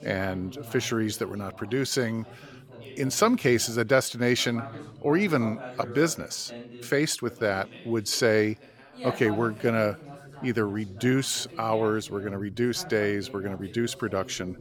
and fisheries that we're not producing in some cases a destination or even a business faced with that would say okay we're going to either reduce hours we're going to reduce days we're going to reduce production